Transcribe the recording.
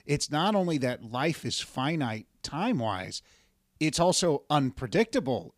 it's not only that life is finite time-wise it's also unpredictable